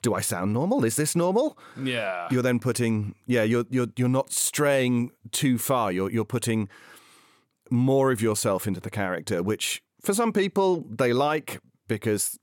do i sound normal is this normal yeah you're then putting yeah you're you're, you're not straying too far you're, you're putting more of yourself into the character which for some people they like because